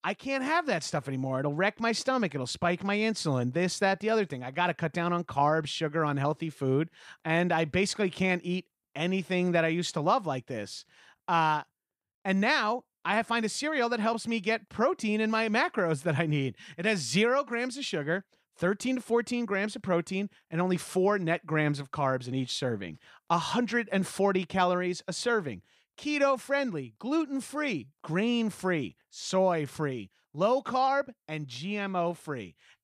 I can't have that stuff anymore. It'll wreck my stomach. It'll spike my insulin, this, that, the other thing. I got to cut down on carbs, sugar, unhealthy food. And I basically can't eat anything that I used to love like this. Uh, and now, I find a cereal that helps me get protein in my macros that I need. It has zero grams of sugar, 13 to 14 grams of protein, and only four net grams of carbs in each serving. 140 calories a serving. Keto friendly, gluten- free, grain free. Soy free, low carb, and GMO free.